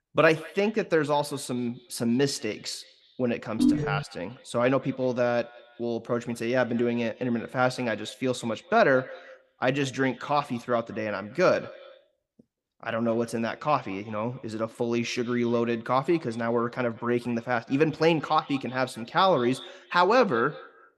But I think that there's also some some mistakes when it comes to fasting. So I know people that will approach me and say, yeah, I've been doing it intermittent fasting. I just feel so much better. I just drink coffee throughout the day and I'm good. I don't know what's in that coffee, you know. Is it a fully sugary loaded coffee because now we're kind of breaking the fast. Even plain coffee can have some calories. However,